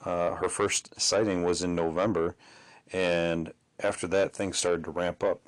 Her first sighting was in November. And after that things started to ramp up